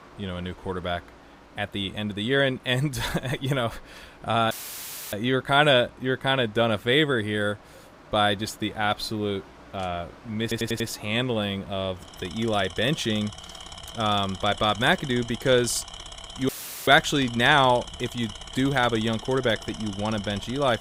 you know, a new quarterback at the end of the year and and you know uh you're kind of you're kind of done a favor here by just the absolute uh mishandling of the Eli benching um, by Bob McAdoo because you actually now if you do have a young quarterback that you want to bench Eli